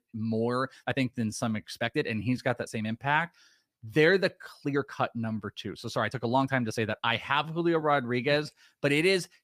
more, I think, than some expected, and he's got that same impact. They're the clear cut number two. So sorry, I took a long time to say that. I have Julio Rodriguez, but it is,